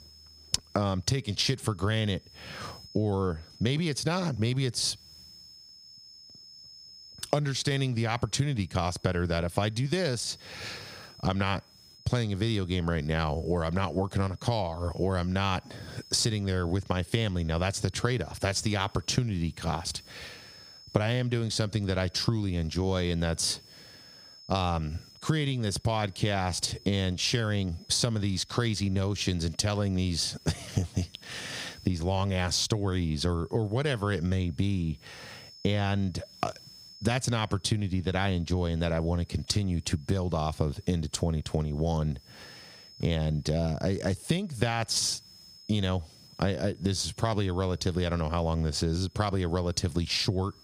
taking shit for granted, or maybe it's not. Maybe it's. Understanding the opportunity cost better that if I do this I'm not playing a video game right now or I'm not working on a car or I'm not sitting there with my family now that's the trade-off that's the opportunity cost but I am doing something that I truly enjoy and that's um, creating this podcast and sharing some of these crazy notions and telling these these long ass stories or or whatever it may be and that's an opportunity that i enjoy and that i want to continue to build off of into 2021 and uh i, I think that's you know I, I this is probably a relatively i don't know how long this is, this is probably a relatively short